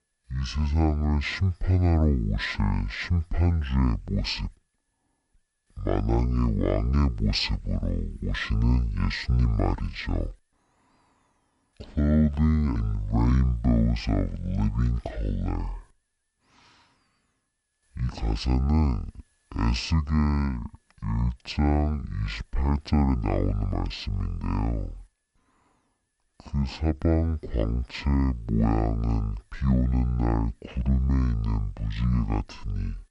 이 세상을 심판하러 오실 심판주의 모습, 만왕의 왕의 모습으로 오시는 예수님 말이죠. Clothing in rainbows of living color. 이 가사는 에스겔 1장 28절에 나오는 말씀인데요. 그 사방 광채의 모양은 비 오는 날 구름에 있는 무지개 같으니